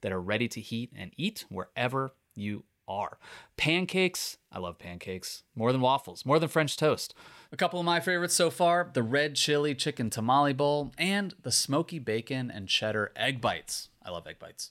that are ready to heat and eat wherever you are. Are pancakes. I love pancakes more than waffles, more than French toast. A couple of my favorites so far the red chili chicken tamale bowl and the smoky bacon and cheddar egg bites. I love egg bites.